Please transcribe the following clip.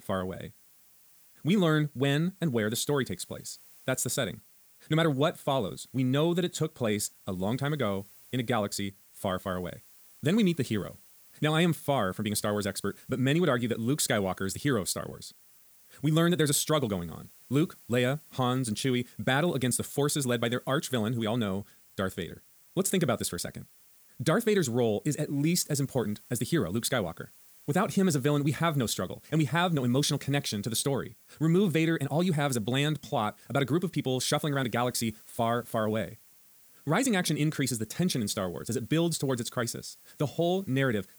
far away. We learn when and where the story takes place. That's the setting. No matter what follows, we know that it took place a long time ago in a galaxy. Far, far away. Then we meet the hero. Now, I am far from being a Star Wars expert, but many would argue that Luke Skywalker is the hero of Star Wars. We learn that there's a struggle going on. Luke, Leia, Hans, and Chewie battle against the forces led by their arch villain, who we all know, Darth Vader. Let's think about this for a second. Darth Vader's role is at least as important as the hero, Luke Skywalker. Without him as a villain, we have no struggle, and we have no emotional connection to the story. Remove Vader, and all you have is a bland plot about a group of people shuffling around a galaxy far, far away. Rising action increases the tension in Star Wars as it builds towards its crisis. The whole narrative